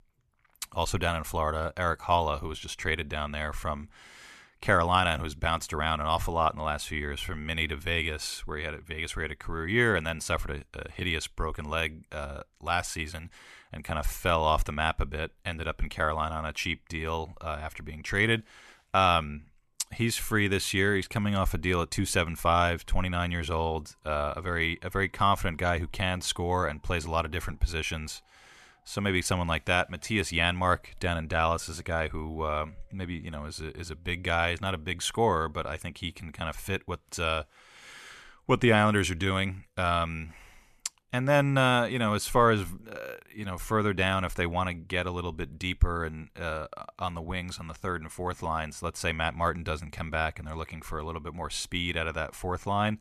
also down in Florida, Eric Holla, who was just traded down there from Carolina and who's bounced around an awful lot in the last few years from mini to Vegas, where he had a Vegas where he had a career year, and then suffered a, a hideous broken leg uh, last season and kind of fell off the map a bit. Ended up in Carolina on a cheap deal uh, after being traded. Um, he's free this year he's coming off a deal at 275 29 years old uh, a very a very confident guy who can score and plays a lot of different positions so maybe someone like that matthias Yanmark, down in dallas is a guy who uh, maybe you know is a, is a big guy He's not a big scorer but i think he can kind of fit what uh, what the islanders are doing um And then, uh, you know, as far as uh, you know, further down, if they want to get a little bit deeper and uh, on the wings, on the third and fourth lines, let's say Matt Martin doesn't come back, and they're looking for a little bit more speed out of that fourth line